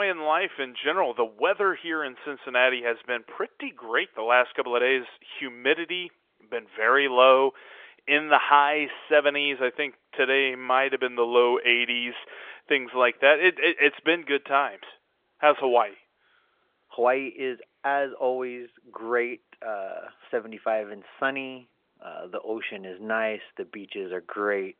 life in general the weather here in cincinnati has been pretty great the last couple of days humidity been very low in the high 70s i think today might have been the low 80s things like that it, it, it's been good times how's hawaii hawaii is as always great uh, 75 and sunny uh, the ocean is nice the beaches are